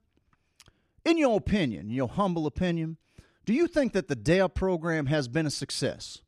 in your opinion, in your humble opinion, do you think that the D.A.R.E. program has been a success?